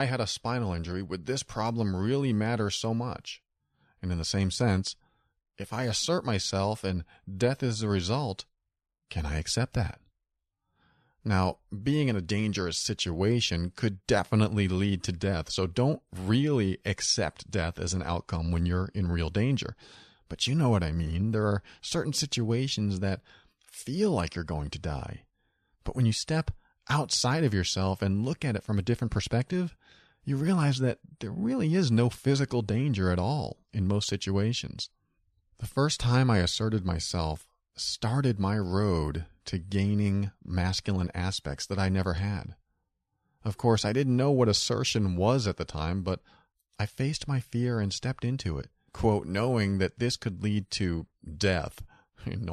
I had a spinal injury, would this problem really matter so much? And in the same sense, if I assert myself and death is the result, can I accept that? Now, being in a dangerous situation could definitely lead to death, so don't really accept death as an outcome when you're in real danger. But you know what I mean. There are certain situations that feel like you're going to die. But when you step outside of yourself and look at it from a different perspective, you realize that there really is no physical danger at all in most situations. The first time I asserted myself started my road to gaining masculine aspects that I never had. Of course, I didn't know what assertion was at the time, but I faced my fear and stepped into it quote knowing that this could lead to death you